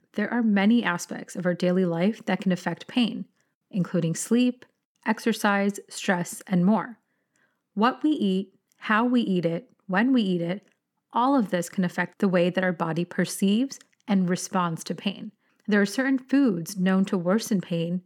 there are many aspects of our daily life that can affect pain, including sleep, exercise, stress, and more. What we eat, how we eat it, when we eat it, all of this can affect the way that our body perceives and responds to pain. There are certain foods known to worsen pain